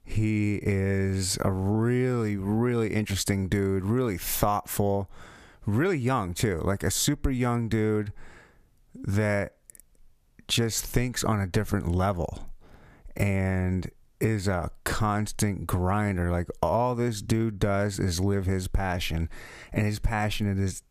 He is a really, really interesting dude, really thoughtful, really young too. Like a super young dude that just thinks on a different level and is a constant grinder. Like, all this dude does is live his passion. And his passion is